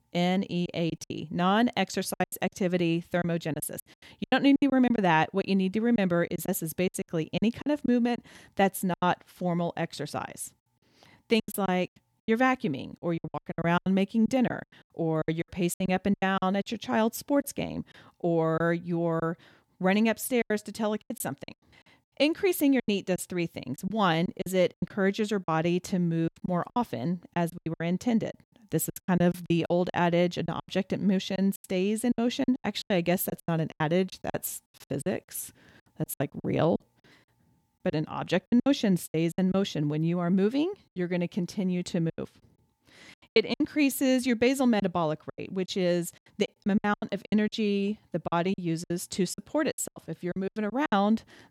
N E A T. Non exercise activity thermogenesis. You don't need to remember that. What you need to remember is this is basically any kind of movement that's not formal exercise. Things like you're vacuuming, or you're walking around making dinner, or you're pacing up and down at your child's sports game, or you're running upstairs to tell a kid something. Increasing your neat does three things. One is it encourages your body to move more often as we were intended. This is kind of the old adage, an object in motion stays in motion. Actually, I guess that's not an adage, that's physics. That's like real. But an object in motion stays in motion. When you are moving, you're going to continue to move it increases your basal metabolic rate which is the amount of energy the body uses to support itself if you're moving around